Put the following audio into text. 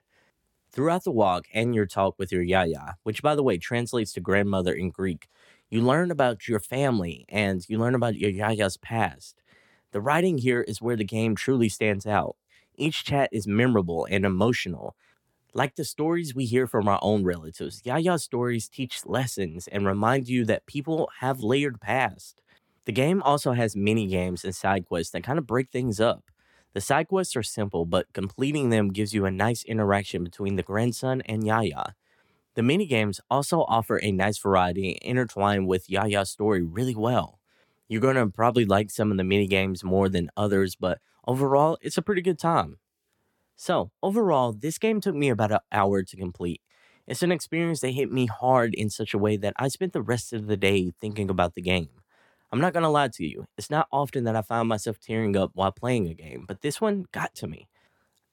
Throughout the walk and your talk with your Yaya, which by the way translates to grandmother in Greek, you learn about your family and you learn about your Yaya's past. The writing here is where the game truly stands out. Each chat is memorable and emotional. Like the stories we hear from our own relatives, Yaya's stories teach lessons and remind you that people have layered past. The game also has mini games and side quests that kind of break things up. The side quests are simple, but completing them gives you a nice interaction between the grandson and Yaya. The mini games also offer a nice variety and intertwine with Yaya's story really well. You're going to probably like some of the mini games more than others, but overall, it's a pretty good time. So, overall, this game took me about an hour to complete. It's an experience that hit me hard in such a way that I spent the rest of the day thinking about the game. I'm not gonna lie to you, it's not often that I find myself tearing up while playing a game, but this one got to me.